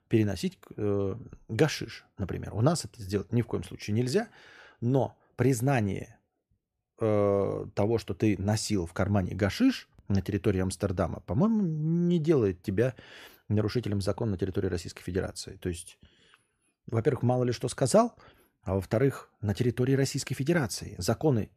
переносить Гашиш, например. У нас это сделать ни в коем случае нельзя, но признание того, что ты носил в кармане Гашиш на территории Амстердама, по-моему, не делает тебя нарушителем закона на территории Российской Федерации. То есть, во-первых, мало ли что сказал, а во-вторых, на территории Российской Федерации. Законы.